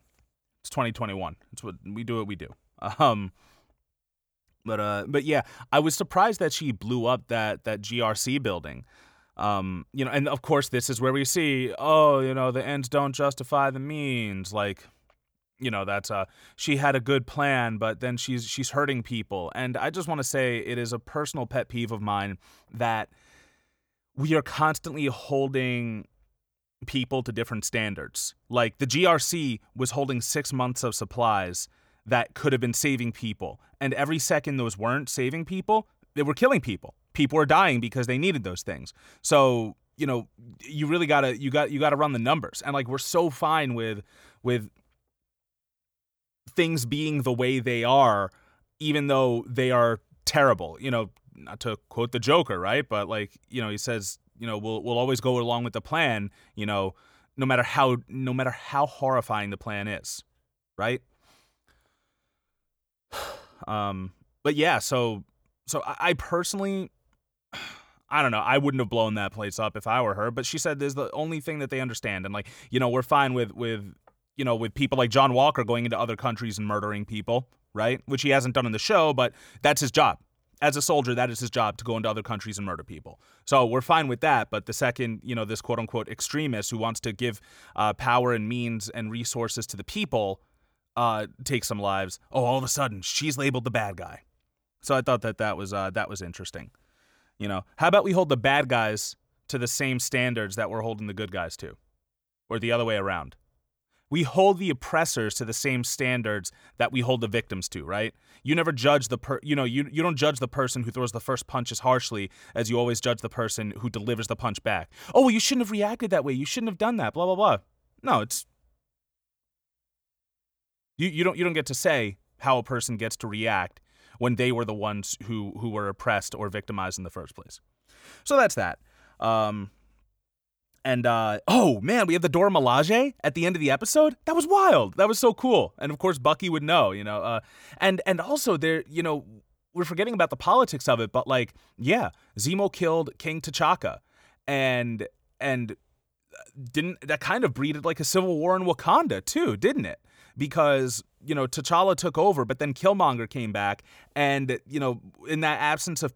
2021. It's what we do what we do. Um But uh but yeah, I was surprised that she blew up that that GRC building. Um, you know, and of course this is where we see, oh, you know, the ends don't justify the means, like you know that's a, she had a good plan but then she's she's hurting people and i just want to say it is a personal pet peeve of mine that we are constantly holding people to different standards like the grc was holding six months of supplies that could have been saving people and every second those weren't saving people they were killing people people were dying because they needed those things so you know you really gotta you got you gotta run the numbers and like we're so fine with with things being the way they are even though they are terrible you know not to quote the joker right but like you know he says you know we'll, we'll always go along with the plan you know no matter how no matter how horrifying the plan is right um but yeah so so i, I personally i don't know i wouldn't have blown that place up if i were her but she said there's the only thing that they understand and like you know we're fine with with you know, with people like John Walker going into other countries and murdering people, right? Which he hasn't done in the show, but that's his job as a soldier. That is his job to go into other countries and murder people. So we're fine with that. But the second, you know, this quote-unquote extremist who wants to give uh, power and means and resources to the people, uh, take some lives. Oh, all of a sudden, she's labeled the bad guy. So I thought that that was uh, that was interesting. You know, how about we hold the bad guys to the same standards that we're holding the good guys to, or the other way around? We hold the oppressors to the same standards that we hold the victims to, right? You never judge the per- you know, you, you don't judge the person who throws the first punch as harshly as you always judge the person who delivers the punch back. Oh, well, you shouldn't have reacted that way. You shouldn't have done that. Blah blah blah. No, it's you, you don't you don't get to say how a person gets to react when they were the ones who who were oppressed or victimized in the first place. So that's that. Um and uh, oh man, we have the door Malage at the end of the episode. That was wild. That was so cool. And of course, Bucky would know, you know. Uh, and and also, there, you know, we're forgetting about the politics of it. But like, yeah, Zemo killed King T'Chaka, and and didn't that kind of breeded like a civil war in Wakanda too? Didn't it? Because you know T'Challa took over, but then Killmonger came back, and you know in that absence of